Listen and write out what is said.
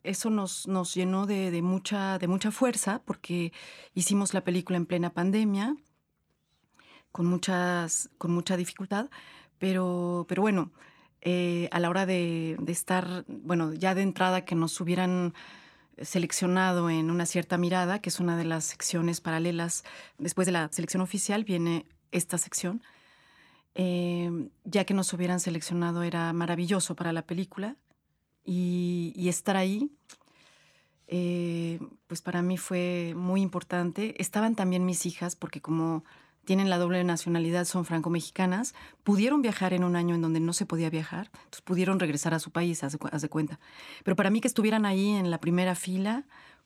eso nos, nos llenó de, de, mucha, de mucha fuerza porque hicimos la película en plena pandemia, con, muchas, con mucha dificultad, pero, pero bueno, eh, a la hora de, de estar, bueno, ya de entrada que nos hubieran seleccionado en una cierta mirada, que es una de las secciones paralelas, después de la selección oficial viene esta sección, eh, ya que nos hubieran seleccionado era maravilloso para la película. Y, y estar ahí eh, pues para mí fue muy importante estaban también mis hijas porque como tienen la doble nacionalidad son franco mexicanas pudieron viajar en un año en donde no se podía viajar entonces pudieron regresar a su país haz de cuenta Pero para mí que estuvieran ahí en la primera fila